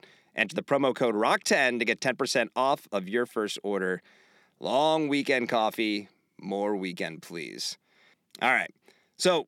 enter the promo code ROCK10 to get 10% off of your first order. Long Weekend Coffee, more weekend, please. All right. So